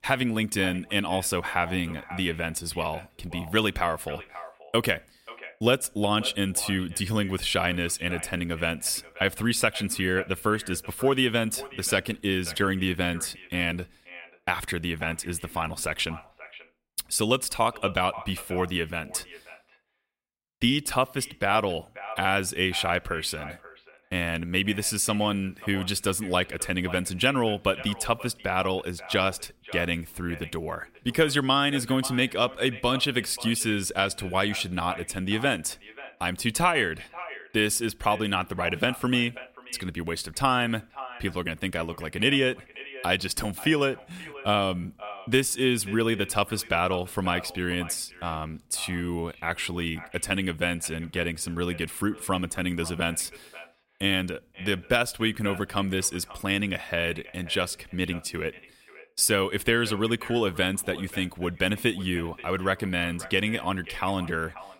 Having LinkedIn and also having the events as well can be really powerful. Okay, let's launch into dealing with shyness and attending events. I have three sections here. The first is before the event, the second is during the event, and after the event is the final section. So let's talk about before the event. The toughest battle as a shy person. And maybe this is someone who just doesn't like attending events in general, but the toughest battle is just getting through the door. Because your mind is going to make up a bunch of excuses as to why you should not attend the event. I'm too tired. This is probably not the right event for me. It's gonna be a waste of time. People are gonna think I look like an idiot. I just don't feel it. Um, this is really the toughest battle from my experience um, to actually attending events and getting some really good fruit from attending those events. And the best way you can overcome this is planning ahead and just committing to it. So, if there's a really cool event that you think would benefit you, I would recommend getting it on your calendar